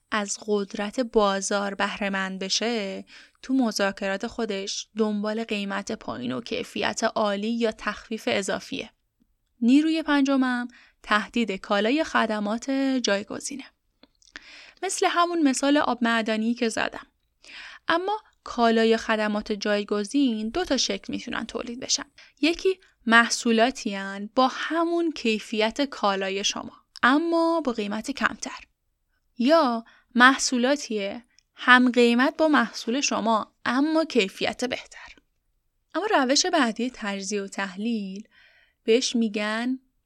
از قدرت بازار بهرهمند بشه تو مذاکرات خودش دنبال قیمت پایین و کیفیت عالی یا تخفیف اضافیه. نیروی پنجمم تهدید کالای خدمات جایگزینه. مثل همون مثال آب معدنی که زدم. اما کالای یا خدمات جایگزین دو تا شکل میتونن تولید بشن. یکی محصولاتی هن با همون کیفیت کالای شما، اما با قیمت کمتر. یا محصولاتیه هم قیمت با محصول شما، اما کیفیت بهتر. اما روش بعدی تجزیه و تحلیل، بهش میگن